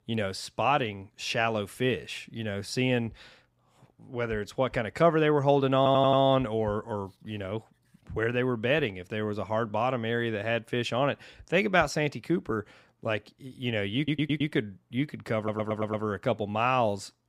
you know, spotting shallow fish. You know, seeing whether it's what kind of cover they were holding on or or you know where they were bedding if there was a hard bottom area that had fish on it think about santi cooper like you know you could you could cover a couple miles